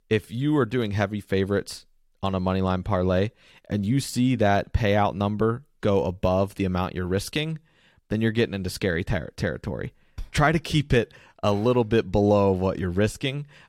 if you are doing heavy favorites on a money line parlay and you see that payout number go above the amount you're risking then you're getting into scary ter- territory try to keep it a little bit below what you're risking